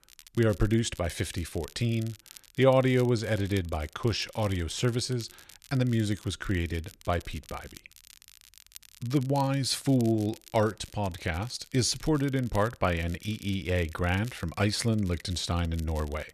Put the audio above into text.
We are produced by 5014. The audio was edited by Kush Audio Services and the music was created by Pete Bybee. The Wise Fool Art Podcast is supported in part by an EEA grant from Iceland, Liechtenstein, and Norway